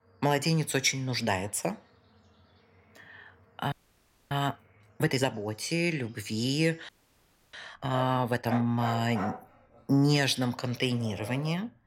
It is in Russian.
Младенец очень нуждается в этой заботе, любви, в этом нежном контейнировании.